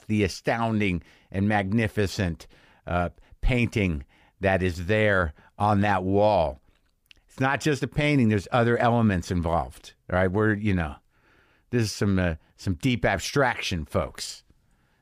the astounding and magnificent uh, painting that is there on that wall. It's not just a painting. There's other elements involved, right? We're you know, this is some uh, some deep abstraction, folks.